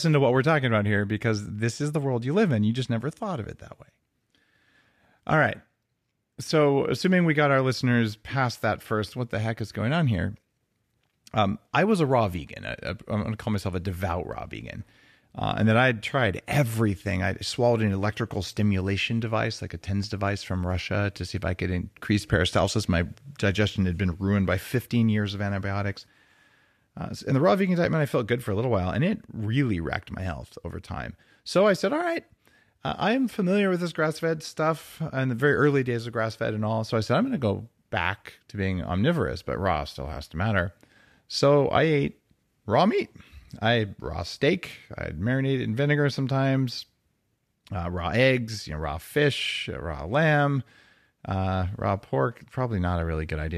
to what we're talking about here because this is the world you live in. You just never thought of it that way. All right. So, assuming we got our listeners past that first, what the heck is going on here? Um, I was a raw vegan. I, I'm going to call myself a devout raw vegan. Uh, and then I had tried everything. I swallowed an electrical stimulation device, like a tens device from Russia, to see if I could increase peristalsis. My digestion had been ruined by fifteen years of antibiotics. Uh, and the raw vegan diet, man, I felt good for a little while, and it really wrecked my health over time. So I said, "All right, uh, I am familiar with this grass fed stuff in the very early days of grass fed and all." So I said, "I'm going to go back to being omnivorous, but raw still has to matter." So I ate raw meat. I had raw steak. I'd marinate it in vinegar sometimes. Uh, raw eggs, you know, raw fish, raw lamb, uh, raw pork—probably not a really good